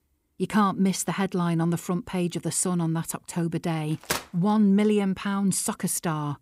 You can't miss the headline on the front page of The Sun on that October day One Million Pound Soccer Star,